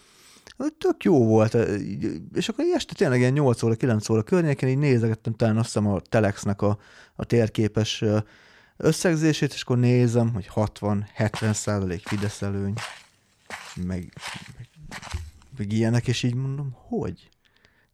Tök jó volt. És akkor este tényleg ilyen 8 óra, 9 óra környéken így nézegettem talán azt hiszem a telexnek a, a, térképes összegzését, és akkor nézem, hogy 60-70 százalék meg, meg, meg, ilyenek, és így mondom, hogy?